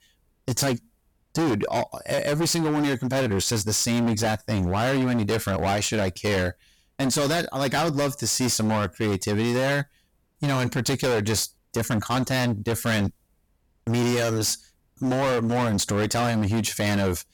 it's like, dude, every single one of your competitors says the same exact thing. Why are you any different? Why should I care? And so that, like, I would love to see some more creativity there, you know, in particular, just different content, different. Mediums more, more in storytelling. I'm a huge fan of